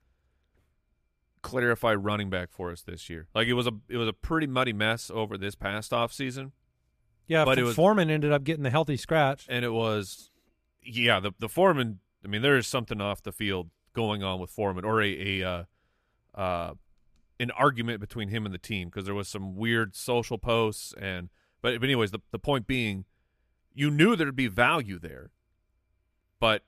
clarify running back for us this year. Like it was a, it was a pretty muddy mess over this past offseason. Yeah, but it was, Foreman ended up getting the healthy scratch, and it was, yeah, the, the Foreman. I mean, there is something off the field going on with Foreman, or a, a uh, uh, an argument between him and the team because there was some weird social posts and. But anyways, the the point being, you knew there'd be value there, but